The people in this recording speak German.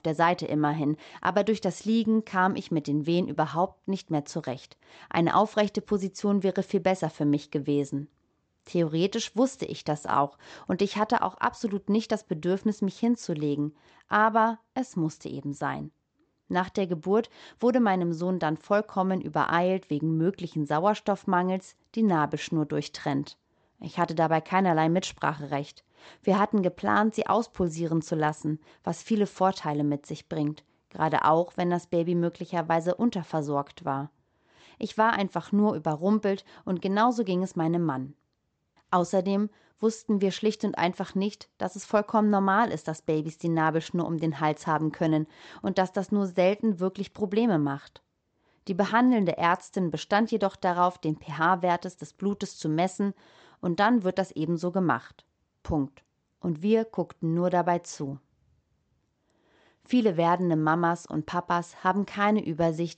der Seite immerhin, aber durch das Liegen kam ich mit den Wehen überhaupt nicht mehr zurecht. Eine aufrechte Position wäre viel besser für mich gewesen. Theoretisch wusste ich das auch, und ich hatte auch absolut nicht das Bedürfnis, mich hinzulegen, aber es musste eben sein. Nach der Geburt wurde meinem Sohn dann vollkommen übereilt wegen möglichen Sauerstoffmangels die Nabelschnur durchtrennt. Ich hatte dabei keinerlei Mitspracherecht. Wir hatten geplant, sie auspulsieren zu lassen, was viele Vorteile mit sich bringt, gerade auch wenn das Baby möglicherweise unterversorgt war. Ich war einfach nur überrumpelt und genauso ging es meinem Mann. Außerdem wussten wir schlicht und einfach nicht, dass es vollkommen normal ist, dass Babys die Nabelschnur um den Hals haben können und dass das nur selten wirklich Probleme macht. Die behandelnde Ärztin bestand jedoch darauf, den pH-Wertes des Blutes zu messen. Und dann wird das ebenso gemacht. Punkt. Und wir guckten nur dabei zu. Viele werdende Mamas und Papas haben keine Übersicht,